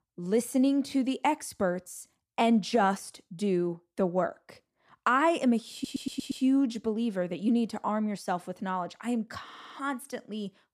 listening to the experts and just do the work. I am a huge believer that you need to arm yourself with knowledge. I am constantly